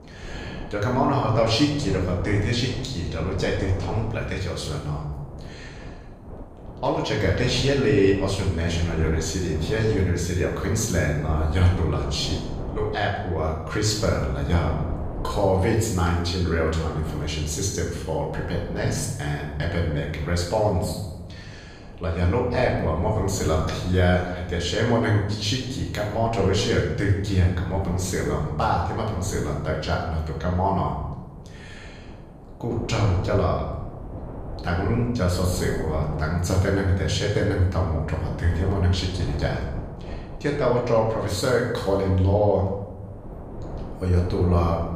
เราคำนวณหาตัวชี Baker, um, iden, PR, ้กิโลคดตัวชี้กิโลใจตัวท้องเปล่าได้เฉลยละน้อยอลูเชกเก้เชียร์เลอส์นิวเนชั่นอลยูนิเวอร์ซิตี้ที่ยูนิเวอร์ซิตี้ออฟควินส์แลนด์และดูแลชีลอแอพหัวคริสเปอร์และคอวิด19 real time information system for preparedness and epidemic response หลายยลแอบว่ามอฟังสือละเคียแต่เชมนังชิกกีกมอตเชียตุเกียกับมอฟังสื่อลำบ้าที่มอฟังสื่อตาตจันากมอนกูเจ้าตั้งจะสัสงวตั้งจะเตนังแต่เชเตนังตมูักเดือเท่มนังชิกีลจะเที่จฟซอร์คอลินลอวยตัว